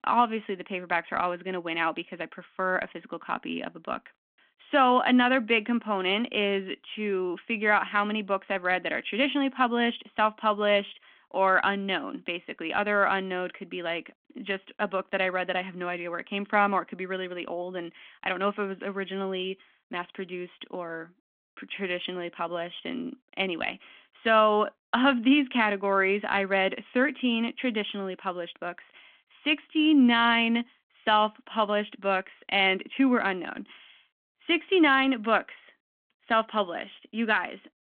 Um, obviously, the paperbacks are always going to win out because I prefer a physical copy of a book. So, another big component is to figure out how many books I've read that are traditionally published, self published, or unknown. Basically, other or unknown could be like just a book that I read that I have no idea where it came from, or it could be really, really old and I don't know if it was originally mass produced or pr- traditionally published. And anyway, so of these categories, I read 13 traditionally published books, 69 self published books, and two were unknown. Sixty-nine books self published. You guys,